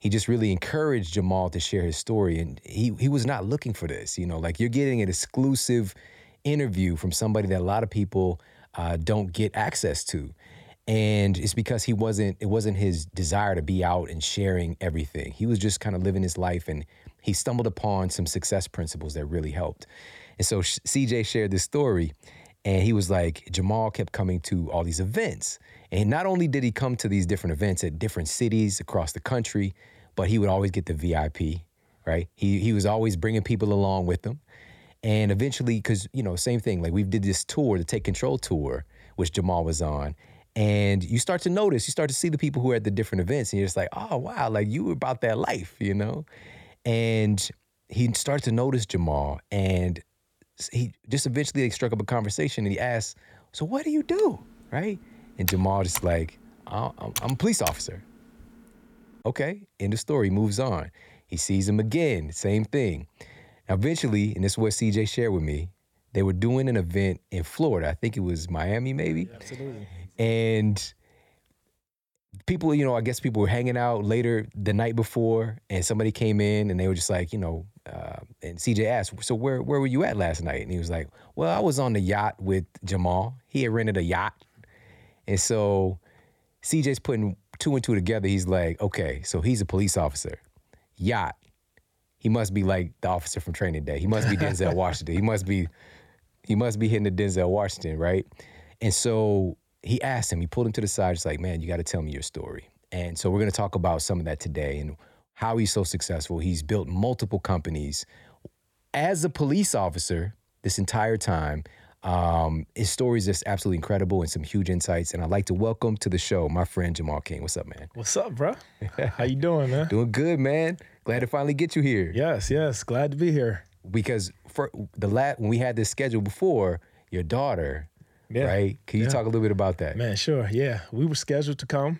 he just really encouraged Jamal to share his story and he he was not looking for this, you know, like you're getting an exclusive interview from somebody that a lot of people uh, don't get access to. And it's because he wasn't, it wasn't his desire to be out and sharing everything. He was just kind of living his life and he stumbled upon some success principles that really helped. And so CJ shared this story and he was like, Jamal kept coming to all these events. And not only did he come to these different events at different cities across the country, but he would always get the VIP, right? He, he was always bringing people along with him. And eventually, because, you know, same thing, like we did this tour, the Take Control tour, which Jamal was on. And you start to notice, you start to see the people who are at the different events and you're just like, oh, wow, like you were about that life, you know? And he starts to notice Jamal and he just eventually like, struck up a conversation and he asked, so what do you do, right? And Jamal just like, I'm a police officer. Okay, end of story, moves on. He sees him again, same thing. Now, eventually, and this is what CJ shared with me, they were doing an event in Florida. I think it was Miami, maybe. Yeah, absolutely. And people, you know, I guess people were hanging out later the night before, and somebody came in, and they were just like, you know, uh, and CJ asked, "So where where were you at last night?" And he was like, "Well, I was on the yacht with Jamal. He had rented a yacht, and so CJ's putting two and two together. He's like, okay, so he's a police officer, yacht. He must be like the officer from Training Day. He must be Denzel Washington. he must be, he must be hitting the Denzel Washington right, and so." He asked him. He pulled him to the side. It's like, man, you got to tell me your story. And so we're going to talk about some of that today, and how he's so successful. He's built multiple companies as a police officer this entire time. Um, his story is just absolutely incredible, and some huge insights. And I'd like to welcome to the show my friend Jamal King. What's up, man? What's up, bro? How you doing, man? doing good, man. Glad to finally get you here. Yes, yes. Glad to be here. Because for the lat when we had this schedule before, your daughter. Yeah. Right. Can you yeah. talk a little bit about that? Man, sure. Yeah. We were scheduled to come.